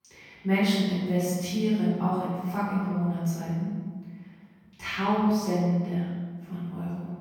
Menschen investieren auch in fucking Corona-Zeiten Tausende von Euro.